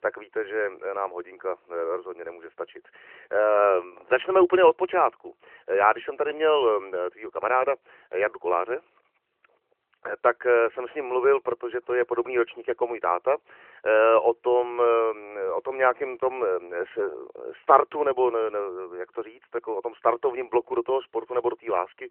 tak víte, že nám hodinka rozhodně nemůže stačit. Začneme úplně od počátku. Já, když jsem tady měl tvýho kamaráda, Jardu Koláře, tak jsem s ním mluvil, protože to je podobný ročník jako můj táta, o tom, o tom nějakém tom startu, nebo ne, ne, jak to říct, tak o tom startovním bloku do toho sportu, nebo do té lásky